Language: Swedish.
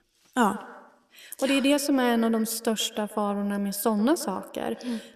Ja. Och det är det som är en av de största farorna med sådana saker.